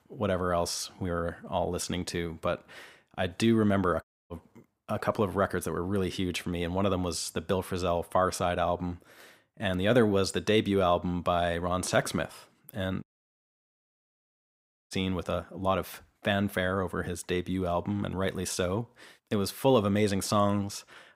whatever else we were all listening to. But I do remember a of a couple of records that were really huge for me. And one of them was the Bill Frisell Farside album, and the other was the debut album by Ron Sexsmith. And scene with a, a lot of fanfare over his debut album, and rightly so. It was full of amazing songs,